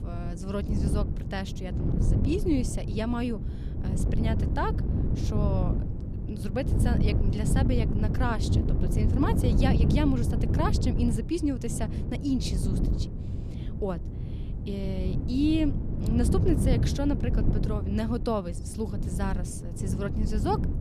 зворотній зв'язок про те, що я там запізнююся, і я маю сприйняти так, що зробити це як для себе як на краще. Тобто, це інформація, як я можу стати кращим і не запізнюватися на інші зустрічі. От. І Наступне це, якщо, наприклад, Петров не готовий слухати зараз цей зворотній зв'язок,